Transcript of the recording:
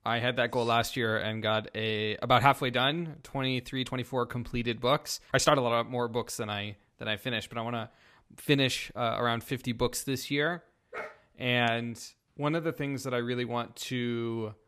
I had that goal last year and got a about halfway done. 23, 24 completed books. I start a lot more books than I than I finished, but I want to finish uh, around 50 books this year. And one of the things that I really want to